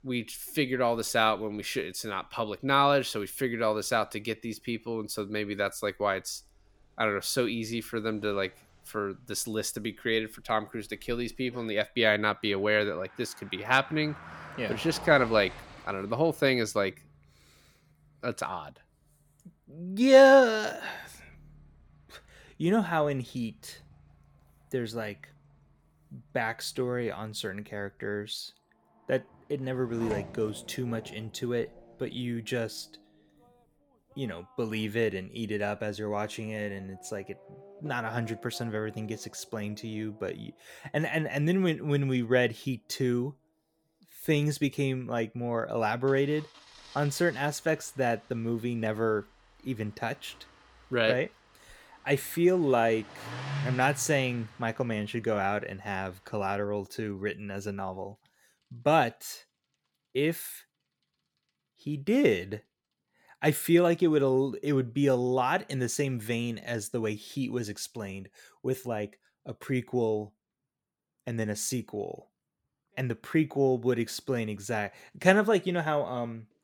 we figured all this out when we should. It's not public knowledge. So we figured all this out to get these people. And so maybe that's like why it's, I don't know, so easy for them to like, for this list to be created for Tom Cruise to kill these people and the FBI not be aware that like this could be happening. Yeah. But it's just kind of like, I don't know. The whole thing is like, that's odd. Yeah. You know how in heat, there's like, Backstory on certain characters, that it never really like goes too much into it. But you just, you know, believe it and eat it up as you're watching it. And it's like it not a hundred percent of everything gets explained to you. But you, and and and then when when we read Heat Two, things became like more elaborated on certain aspects that the movie never even touched. Right. right? I feel like. And I'm not saying Michael Mann should go out and have Collateral 2 written as a novel. But if he did, I feel like it would it would be a lot in the same vein as the way Heat was explained, with like a prequel and then a sequel. And the prequel would explain exactly... kind of like you know how um